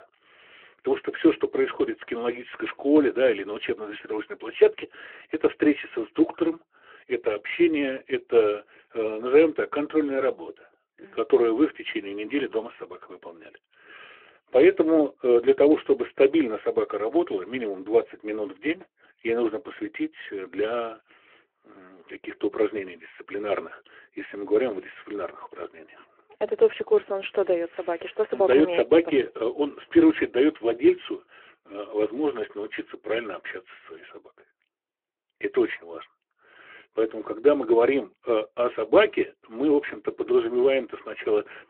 Потому что все, что происходит в кинологической школе да, или на учебно-адрессировочной площадке, это встречи с инструктором, это общение, это назовем так, контрольная работа, которую вы в течение недели дома с собакой выполняли. Поэтому для того, чтобы стабильно собака работала, минимум 20 минут в день ей нужно посвятить для каких-то упражнений дисциплинарных, если мы говорим о дисциплинарных упражнениях. Этот общий курс, он что дает собаке? Что собака дает собаке? Потом? Он в первую очередь дает владельцу возможность научиться правильно общаться со своей собакой. Это очень важно. Поэтому, когда мы говорим о собаке, мы, в общем-то, подразумеваем то сначала